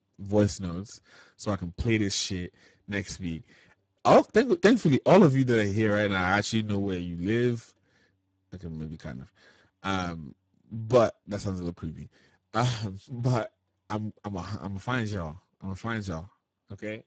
voice notes so I can play this shit next week. All th- thankfully, all of you that are here right now I actually know where you live. Okay, maybe kind of, um, but that sounds a little creepy. Uh, but I'm I'm ai gonna find y'all. I'm a to find y'all. Okay.